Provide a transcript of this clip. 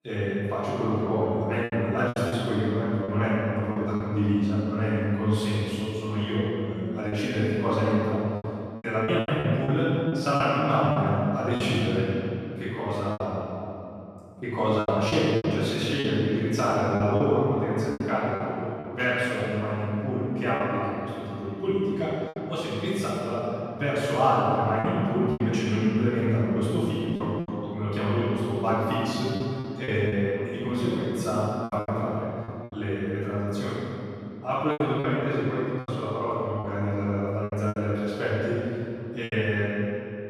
e faccio quello che voglio. La mempool la gestisco io. La mempool non è una proprietà condivisa, non è in consenso. Sono io eh, a decidere che cosa entra nella mia mempool, saranno i miner a decidere che cosa cosa scegliere, cioè se scegliere di indirizzare la loro potenza di calcolo verso la mia mining pool che applica questo tipo di politica o se indirizzarla verso altre mining pool che invece non implementano questo filtro o come lo chiama lui questo bug fix e, e di conseguenza fanno entrare le, le transazioni. Apro e chiudo parentesi, poi ti passo la parola prima magari di andare da, ad analizzare gli altri aspetti. E